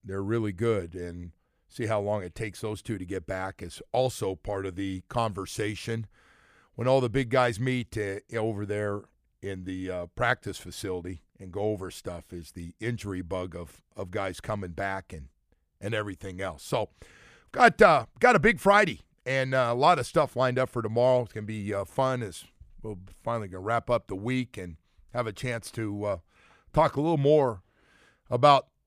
they're really good. And see how long it takes those two to get back is also part of the conversation. When all the big guys meet uh, over there in the uh, practice facility and go over stuff is the injury bug of of guys coming back and, and everything else. So, got uh, got a big Friday and uh, a lot of stuff lined up for tomorrow. It's gonna be uh, fun as we're finally gonna wrap up the week and have a chance to uh, talk a little more about